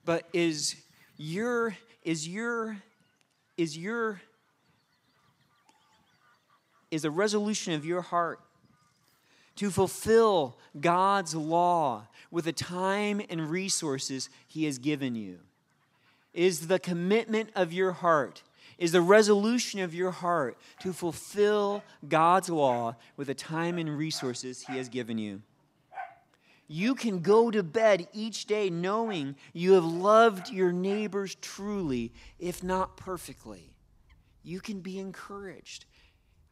but is your, is the your, is your, is resolution of your heart to fulfill God's law with the time and resources He has given you? Is the commitment of your heart, is the resolution of your heart to fulfill God's law with the time and resources He has given you? You can go to bed each day knowing you have loved your neighbors truly, if not perfectly. You can be encouraged.